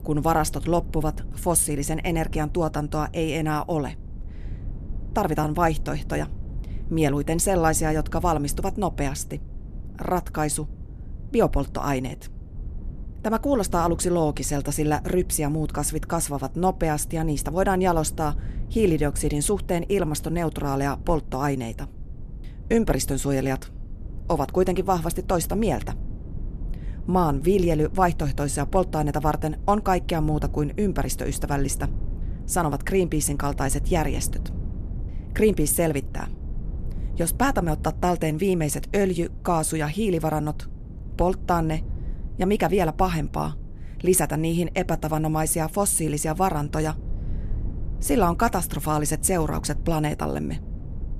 Kun varastot loppuvat, fossiilisen energian tuotantoa ei enää ole. Tarvitaan vaihtoehtoja. Mieluiten sellaisia, jotka valmistuvat nopeasti. Ratkaisu. Biopolttoaineet. Tämä kuulostaa aluksi loogiselta, sillä rypsiä ja muut kasvit kasvavat nopeasti ja niistä voidaan jalostaa hiilidioksidin suhteen ilmastoneutraaleja polttoaineita. Ympäristönsuojelijat ovat kuitenkin vahvasti toista mieltä. Maan viljely vaihtoehtoisia polttoaineita varten on kaikkea muuta kuin ympäristöystävällistä, sanovat Greenpeacein kaltaiset järjestöt. Greenpeace selvittää. Jos päätämme ottaa talteen viimeiset öljy-, kaasu- ja hiilivarannot, polttaa ne ja mikä vielä pahempaa, lisätä niihin epätavanomaisia fossiilisia varantoja, sillä on katastrofaaliset seuraukset planeetallemme.